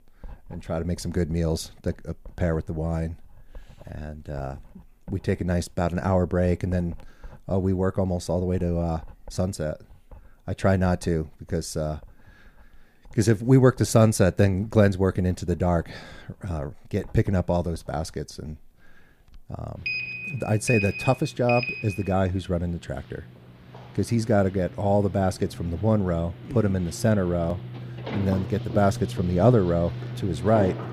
and try to make some good meals to uh, pair with the wine and uh, we take a nice about an hour break and then uh, we work almost all the way to uh, sunset i try not to because uh, cause if we work to sunset then glenn's working into the dark uh, get picking up all those baskets and um, i'd say the toughest job is the guy who's running the tractor because he's got to get all the baskets from the one row, put them in the center row, and then get the baskets from the other row to his right,